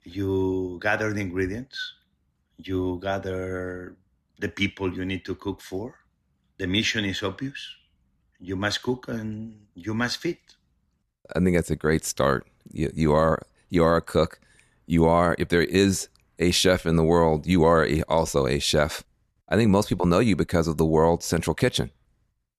You gather the ingredients, you gather the people you need to cook for. The mission is obvious. You must cook and you must feed. I think that's a great start. You, you are you are a cook. You are if there is a chef in the world, you are a, also a chef. I think most people know you because of the World Central Kitchen,